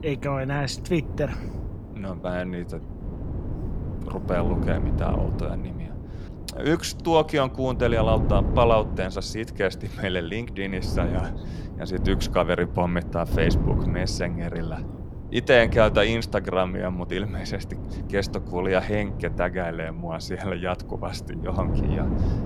Eikä ole enää Twitter. No mä en niitä rupea lukemaan mitään outoja nimiä. Yksi tuokion kuuntelija lauttaa palautteensa sitkeästi meille LinkedInissä ja, ja yksi kaveri pommittaa Facebook Messengerillä. Itse en käytä Instagramia, mutta ilmeisesti ja Henkke tägäilee mua siellä jatkuvasti johonkin. Ja,